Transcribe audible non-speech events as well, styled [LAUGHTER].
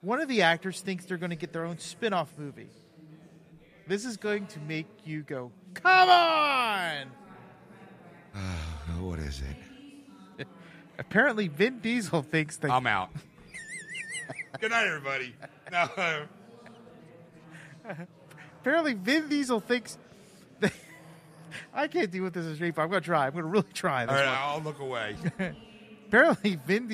one of the actors thinks they're going to get their own spin off movie. This is going to make you go, come on. Uh, what is it? [LAUGHS] Apparently, Vin Diesel thinks that. I'm out. [LAUGHS] Good night, everybody. No. [LAUGHS] [LAUGHS] Apparently, Vin Diesel thinks that, [LAUGHS] I can't deal with this as a stream. I'm going to try. I'm going to really try. This All right, one. I'll look away. [LAUGHS] Apparently, Vin